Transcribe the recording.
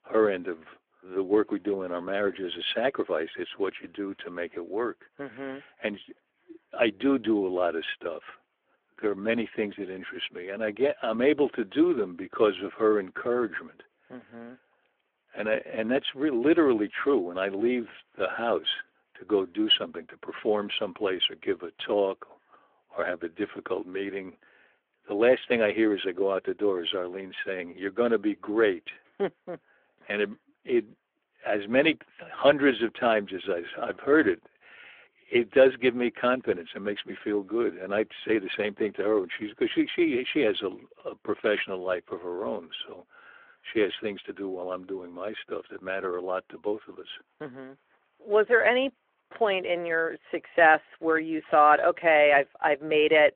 her end of the work we do in our marriage is a sacrifice. It's what you do to make it work. Mm-hmm. And I do do a lot of stuff. There are many things that interest me and I get, I'm able to do them because of her encouragement. Mm-hmm. And I, and that's re- literally true. When I leave the house to go do something, to perform someplace or give a talk or have a difficult meeting, the last thing I hear as I go out the door is Arlene saying, you're going to be great. and it, it, as many hundreds of times as I've heard it, it does give me confidence. It makes me feel good, and I'd say the same thing to her. And she's because she she she has a, a professional life of her own, so she has things to do while I'm doing my stuff that matter a lot to both of us. Mm-hmm. Was there any point in your success where you thought, okay, I've I've made it